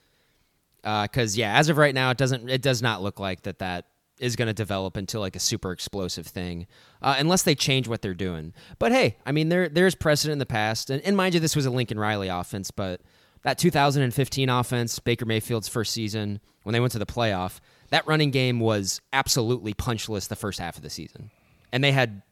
Because uh, yeah, as of right now, it doesn't. It does not look like that. That is going to develop into like a super explosive thing, uh, unless they change what they're doing. But hey, I mean there there's precedent in the past. And, and mind you, this was a Lincoln Riley offense. But that 2015 offense, Baker Mayfield's first season when they went to the playoff. That running game was absolutely punchless the first half of the season. And they had